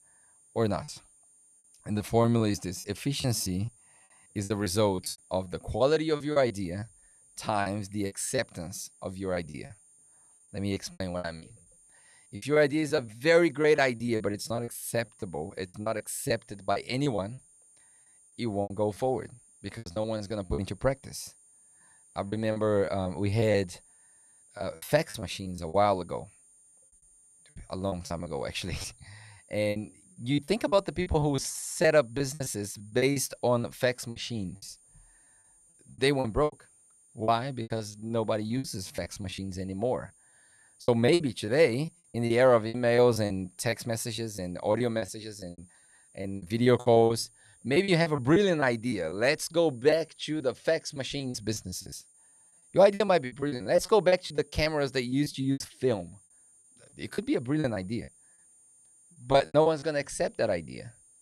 or not and the formula is this: efficiency is the result of the quality of your idea times the acceptance of your idea. Let me explain what I mean. If your idea is a very great idea, but it's not acceptable, it's not accepted by anyone, it won't go forward because no one's gonna put it into practice. I remember um, we had uh, fax machines a while ago, a long time ago actually, and. You think about the people who set up businesses based on fax machines. They went broke. Why? Because nobody uses fax machines anymore. So maybe today, in the era of emails and text messages and audio messages and, and video calls, maybe you have a brilliant idea. Let's go back to the fax machines businesses. Your idea might be brilliant. Let's go back to the cameras that used to use film. It could be a brilliant idea but no one's going to accept that idea